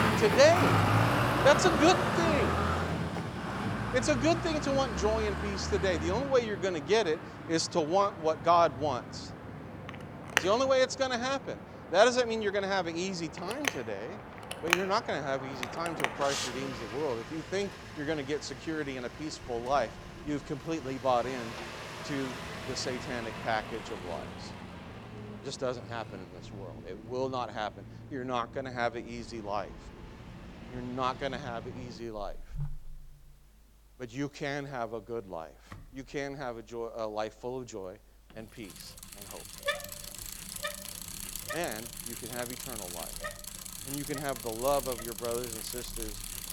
today. That's a good thing. It's a good thing to want joy and peace today. The only way you're going to get it is to want what God wants. It's the only way it's going to happen. That doesn't mean you're going to have an easy time today, but you're not going to have an easy time until Christ redeems the world. If you think you're going to get security and a peaceful life, you've completely bought in to the satanic package of lies. It just doesn't happen in this world. It will not happen. You're not going to have an easy life. You're not going to have an easy life. But you can have a good life. You can have a, joy, a life full of joy and peace and hope. And you can have eternal life. And you can have the love of your brothers and sisters